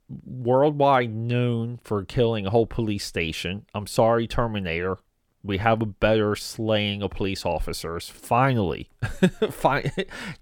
worldwide known for killing a whole police station. I'm sorry, Terminator we have a better slaying of police officers finally. finally